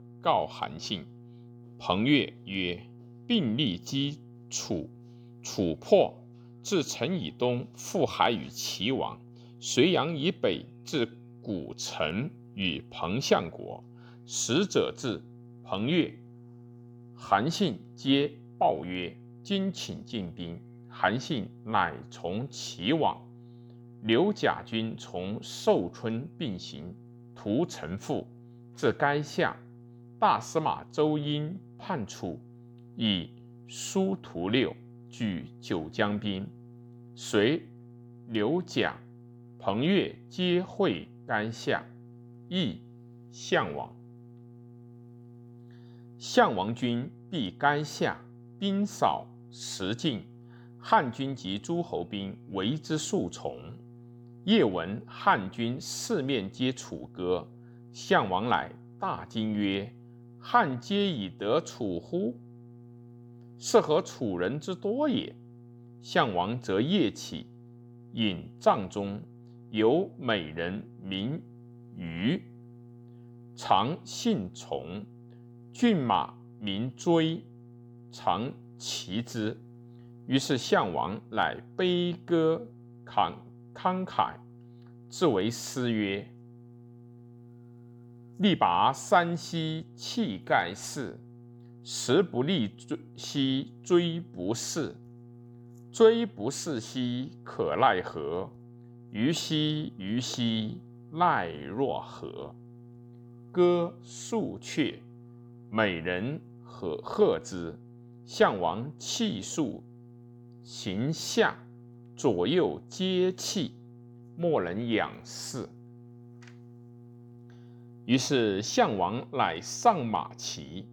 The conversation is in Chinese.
告韩信、彭越曰：“并力击楚，楚破，至陈以东复海与齐王；睢阳以北至古城与彭相国。使者至，彭越、韩信皆报曰：‘今请进兵。’韩信乃从齐王。”刘甲军从寿春并行，屠城父至垓下，大司马周殷叛楚，以书徒六举九江兵，随刘甲、彭越皆会垓下，亦项王。项王军必垓下，兵少食尽，汉军及诸侯兵围之数重。夜闻汉军四面皆楚歌，项王乃大惊曰：“汉皆已得楚乎？是何楚人之多也？”项王则夜起，饮帐中。有美人名虞，常幸从；骏马名追，常骑之。于是项王乃悲歌慷慨。慷慨自为诗曰：“力拔山兮气盖世，时不利兮骓不逝，骓不逝兮可奈何？虞兮虞兮奈若何？”歌数阙，美人和贺之。项王泣数行下。左右皆弃，莫能仰视。于是项王乃上马骑